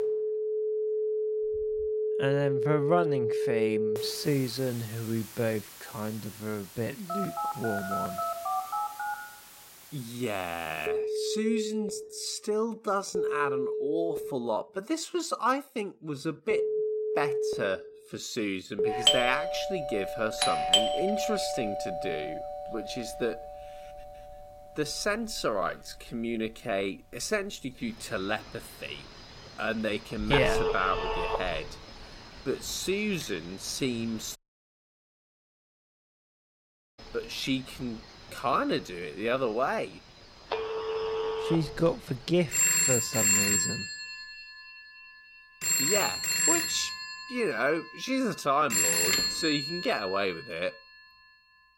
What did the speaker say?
And then for running theme, Susan, who we both kind of are a bit lukewarm on. Yeah, Susan still doesn't add an awful lot, but this was, I think, was a bit better for Susan because they actually give her something interesting to do, which is that the Sensorites communicate essentially through telepathy, and they can mess yeah. about with your head. But Susan seems But she can kind of do it the other way. She's got the gift for some reason. Yeah, which you know, she's a time lord, so you can get away with it